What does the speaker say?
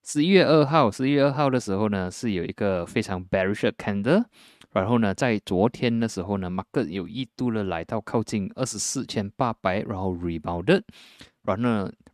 月2号，11月2号的时候呢是有一个非常 bearish candle，然后呢在昨天的时候呢 market 有一度的来到靠近24800，然后 rebounded。然后